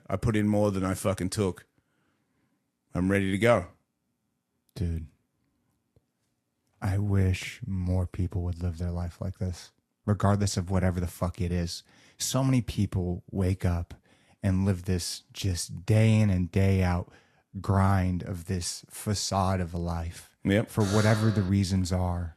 i put in more than i fucking took i'm ready to go. dude i wish more people would live their life like this regardless of whatever the fuck it is so many people wake up and live this just day in and day out grind of this facade of a life yep. for whatever the reasons are